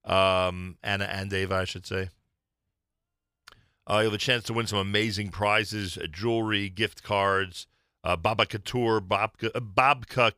um, Anna and Ava, I should say. Uh, you have a chance to win some amazing prizes: uh, jewelry, gift cards, uh, Baba Couture, Bobka, uh,